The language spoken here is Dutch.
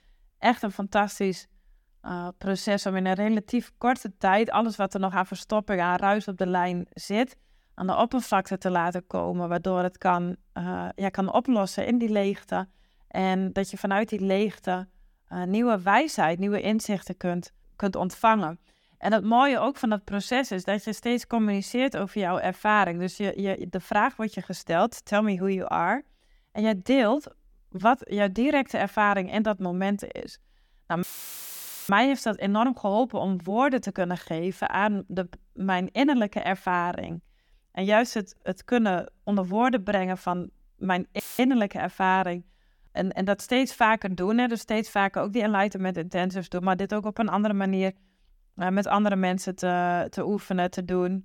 echt een fantastisch uh, proces om in een relatief korte tijd... alles wat er nog aan verstopping, aan ruis op de lijn zit aan de oppervlakte te laten komen, waardoor het kan, uh, ja, kan oplossen in die leegte. En dat je vanuit die leegte uh, nieuwe wijsheid, nieuwe inzichten kunt, kunt ontvangen. En het mooie ook van dat proces is dat je steeds communiceert over jouw ervaring. Dus je, je, de vraag wordt je gesteld, tell me who you are. En jij deelt wat jouw directe ervaring in dat moment is. Nou, mij heeft dat enorm geholpen om woorden te kunnen geven aan de, mijn innerlijke ervaring. En juist het, het kunnen onder woorden brengen van mijn innerlijke ervaring. En, en dat steeds vaker doen. Hè. Dus steeds vaker ook die enlightenment intensives doen. Maar dit ook op een andere manier uh, met andere mensen te, te oefenen, te doen.